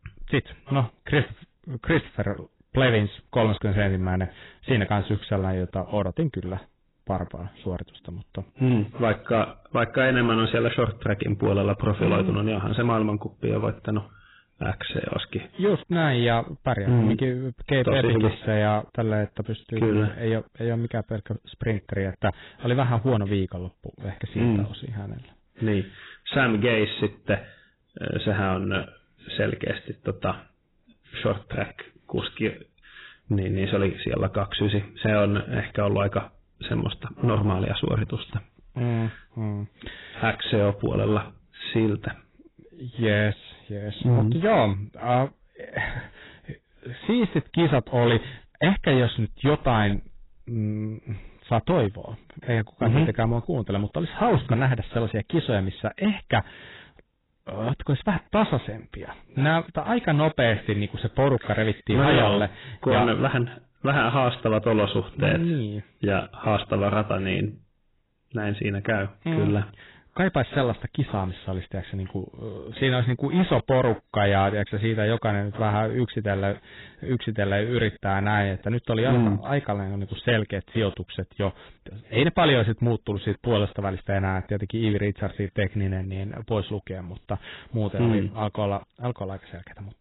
sitten, no Christopher, Christopher Plevins, 31. siinä kanssa syksällä, jota odotin kyllä parpaa suoritusta, mutta... mm. vaikka, vaikka, enemmän on siellä short trackin puolella profiloitunut, mm. niin onhan se maailmankuppi on voittanut X-oski. Just näin, ja pärjää mm, kumminkin gp ja tälleen, että pystyy, Kyllä. Ei, ole, ei, ole, mikään pelkkä sprintteri, että oli vähän huono viikonloppu ehkä siitä mm. osin hänelle. Niin. Sam Gay sitten, sehän on selkeästi tota short track kuski, niin, niin se oli siellä kaksisi. Se on ehkä ollut aika semmoista normaalia suoritusta mm, mm. Puolella, siltä yes, yes mm-hmm. mutta joo, uh, siistit kisat oli, ehkä jos nyt jotain mm, saa toivoa, ei kukaan mm-hmm. tietenkään mua kuuntele, mutta olisi hauska mm-hmm. nähdä sellaisia kisoja, missä ehkä uh, olisi vähän tasaisempia, Nää, aika nopeasti niin se porukka revittiin no hajalle. Joo, kun ja... on vähän, vähän haastavat olosuhteet ja haastava rata, niin näin siinä käy kyllä kaipaisi sellaista kisaa, missä olisi, teoksia, niin kuin, siinä olisi niin kuin iso porukka ja teoksia, siitä jokainen nyt vähän yksitellen, yksitellen yrittää näin, että nyt oli aika, mm. aikalleen, niin kuin selkeät sijoitukset jo. Ei ne paljon sitten muuttunut siitä puolesta välistä enää, tietenkin Ivi Richardsin tekninen niin pois lukee, mutta muuten mm. oli, alkoi, olla, alkoi olla aika selkeitä,